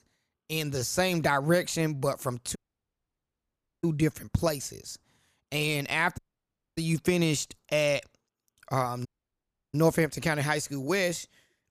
in the same direction but from two different places and after you finished at um, Northampton County High School, Wish,